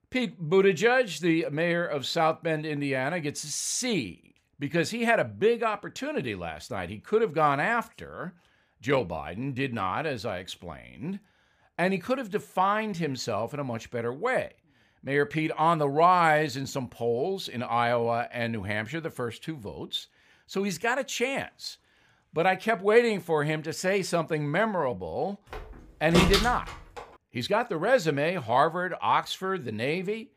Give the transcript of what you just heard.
Pete Buttigieg, the mayor of South Bend, Indiana, gets a C because he had a big opportunity last night. He could have gone after Joe Biden, did not, as I explained, and he could have defined himself in a much better way. Mayor Pete on the rise in some polls in Iowa and New Hampshire, the first two votes, so he's got a chance. But I kept waiting for him to say something memorable, and he did not. He's got the resume: Harvard, Oxford, the Navy.